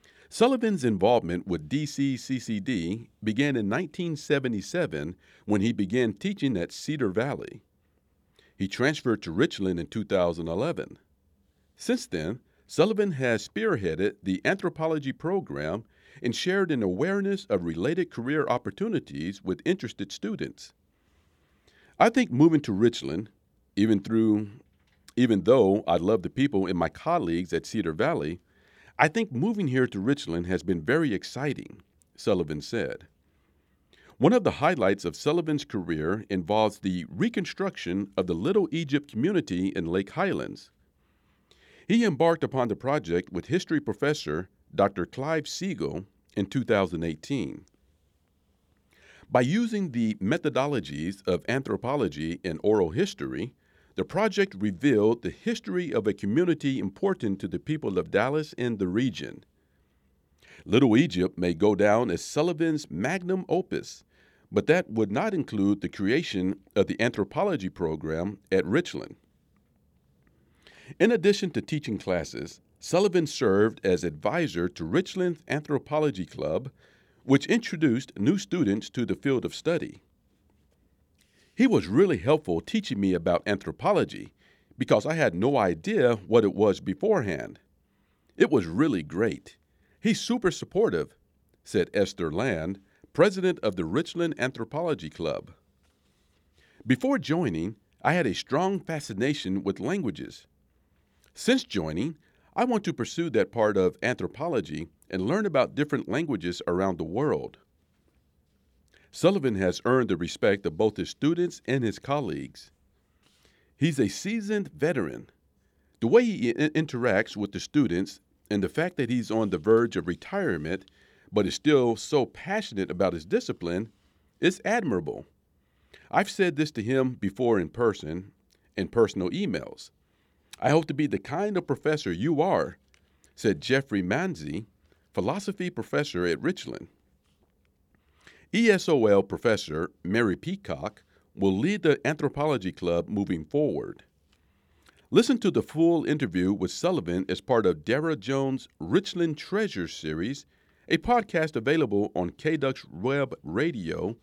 Sullivan's involvement with DCCCD began in 1977 when he began teaching at Cedar Valley. He transferred to Richland in 2011. Since then, Sullivan has spearheaded the anthropology program and shared an awareness of related career opportunities with interested students. I think moving to Richland, even through, even though I love the people and my colleagues at Cedar Valley, I think moving here to Richland has been very exciting, Sullivan said. One of the highlights of Sullivan's career involves the reconstruction of the Little Egypt community in Lake Highlands. He embarked upon the project with history professor Dr. Clive Siegel in 2018. By using the methodologies of anthropology and oral history, the project revealed the history of a community important to the people of dallas and the region little egypt may go down as sullivan's magnum opus but that would not include the creation of the anthropology program at richland. in addition to teaching classes sullivan served as advisor to richland anthropology club which introduced new students to the field of study. He was really helpful teaching me about anthropology because I had no idea what it was beforehand. It was really great. He's super supportive, said Esther Land, president of the Richland Anthropology Club. Before joining, I had a strong fascination with languages. Since joining, I want to pursue that part of anthropology and learn about different languages around the world. Sullivan has earned the respect of both his students and his colleagues. He's a seasoned veteran. The way he I- interacts with the students and the fact that he's on the verge of retirement but is still so passionate about his discipline is admirable. I've said this to him before in person and personal emails. I hope to be the kind of professor you are, said Jeffrey Manzi, philosophy professor at Richland esol professor mary peacock will lead the anthropology club moving forward listen to the full interview with sullivan as part of dara jones richland treasure series a podcast available on kdux web radio